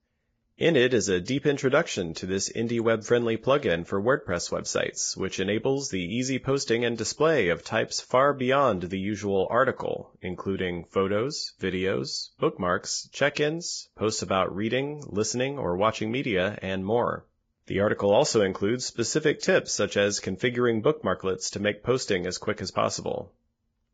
In it is a deep introduction to this indie web friendly plugin for WordPress websites, which enables the easy posting and display of types far beyond the usual article, including photos, videos, bookmarks, check ins, posts about reading, listening, or watching media, and more. The article also includes specific tips such as configuring bookmarklets to make posting as quick as possible.